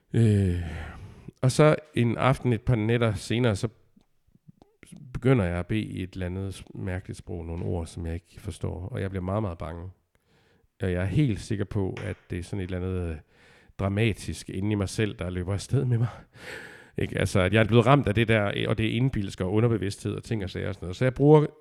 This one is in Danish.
Øh. Og så en aften, et par nætter senere, så begynder jeg at bede i et eller andet mærkeligt sprog nogle ord, som jeg ikke forstår. Og jeg bliver meget, meget bange. Og jeg er helt sikker på, at det er sådan et eller andet dramatisk inde i mig selv, der løber afsted med mig. ikke? Altså, at jeg er blevet ramt af det der, og det indbilsker og underbevidsthed og ting og, sager og sådan noget. Så jeg bruger